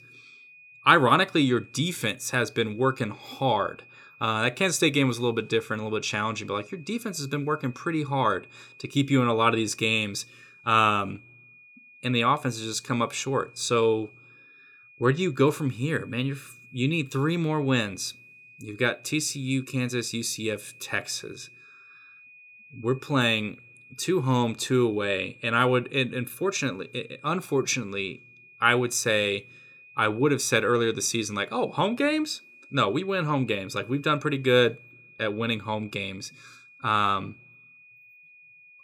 Ironically, your defense has been working hard. Uh, that Kansas State game was a little bit different, a little bit challenging, but like your defense has been working pretty hard to keep you in a lot of these games, um, and the offense has just come up short. So. Where do you go from here? Man, you you need three more wins. You've got TCU, Kansas, UCF, Texas. We're playing two home, two away, and I would and unfortunately unfortunately I would say I would have said earlier the season like, "Oh, home games?" No, we win home games. Like, we've done pretty good at winning home games. Um